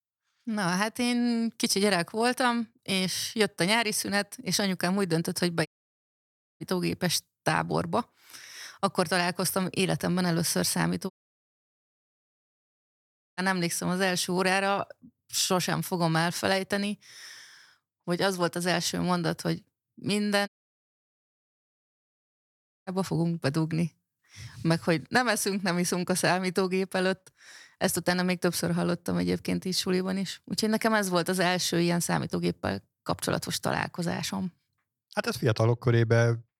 Na, hát én kicsi gyerek voltam, és jött a nyári szünet, és anyukám úgy döntött, hogy beírat számítógépes táborba. Akkor találkoztam életemben először számítógéppel tisztán emlékszem az első órára, sosem fogom elfelejteni, hogy az volt az első mondat, hogy minden fogunk bedugni. Meg hogy nem eszünk, nem iszunk a számítógép előtt. Ezt utána még többször hallottam egyébként is suliban is. Úgyhogy nekem ez volt az első ilyen számítógéppel kapcsolatos találkozásom. Hát ez fiatalok körében